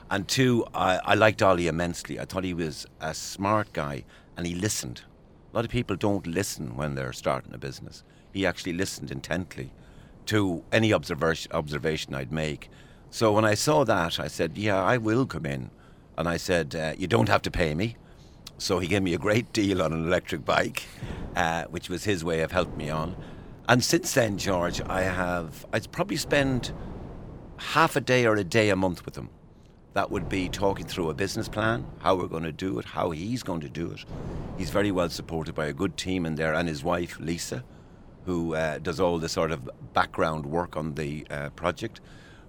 And two, I, I liked Ollie immensely. I thought he was a smart guy and he listened. A lot of people don't listen when they're starting a business. He actually listened intently to any observer, observation I'd make. So when I saw that, I said, Yeah, I will come in. And I said, uh, You don't have to pay me. So he gave me a great deal on an electric bike, uh, which was his way of helping me on. And since then, George, I have—I'd probably spend half a day or a day a month with him. That would be talking through a business plan, how we're going to do it, how he's going to do it. He's very well supported by a good team in there, and his wife Lisa, who uh, does all the sort of background work on the uh, project.